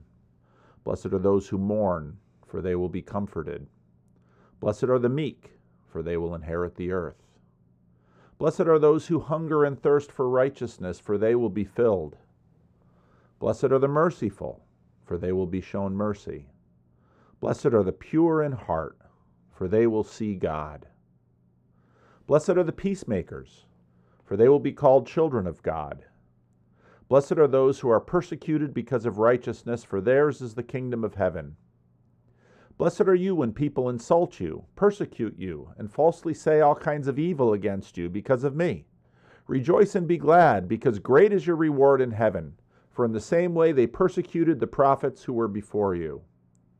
Blessed are those who mourn, for they will be comforted. Blessed are the meek, for they will inherit the earth. Blessed are those who hunger and thirst for righteousness, for they will be filled. Blessed are the merciful, for they will be shown mercy. Blessed are the pure in heart, for they will see God. Blessed are the peacemakers, for they will be called children of God. Blessed are those who are persecuted because of righteousness, for theirs is the kingdom of heaven. Blessed are you when people insult you, persecute you, and falsely say all kinds of evil against you because of me. Rejoice and be glad, because great is your reward in heaven, for in the same way they persecuted the prophets who were before you.